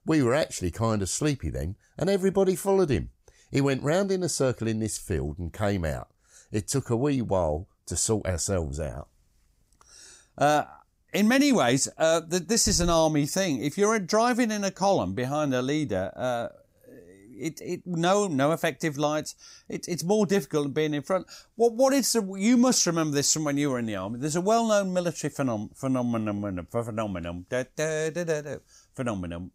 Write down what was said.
We were actually kind of sleepy then, and everybody followed him. He went round in a circle in this field and came out. It took a wee while to sort ourselves out. Uh, in many ways, uh, this is an army thing. If you're driving in a column behind a leader, uh, it, it, no no effective lights. It, it's more difficult than being in front. what, what is a, You must remember this from when you were in the army. There's a well known military phenom, phenomenon, phenomenon, da, da, da, da, da,